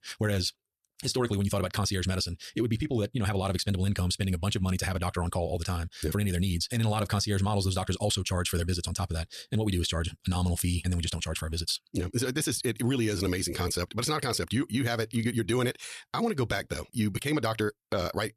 whereas Historically, when you thought about concierge medicine, it would be people that you know have a lot of expendable income spending a bunch of money to have a doctor on call all the time yeah. for any of their needs and in a lot of concierge models, those doctors also charge for their visits on top of that. and what we do is charge a nominal fee and then we just don't charge for our visits. yeah this is it really is an amazing concept, but it's not a concept you you have it you you're doing it. I want to go back though you became a doctor uh, right?